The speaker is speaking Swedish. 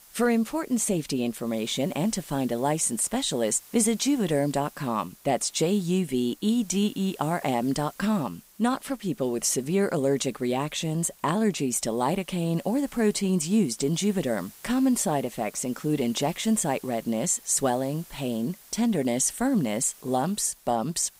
For important safety information and to find a licensed specialist, visit juvederm.com. That's J-U-V-E-D-E-R-M.com. Not for people with severe allergic reactions, allergies to lidocaine or the proteins used in Juvederm. Common side effects include injection site redness, swelling, pain, tenderness, firmness, lumps, bumps,